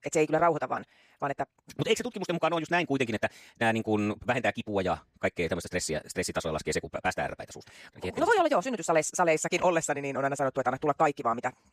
Että se ei kyllä rauhoita, vaan, vaan että... Mutta eikö se tutkimusten mukaan ole just näin kuitenkin, että nämä niin vähentää kipua ja kaikkea tämmöistä stressiä, stressitasoja laskee se, kun päästään ärräpäitä suusta. No se... voi olla jo, synnytyssaleissakin ollessani ollessa, niin, on aina sanottu, että anna tulla kaikki vaan, mitä,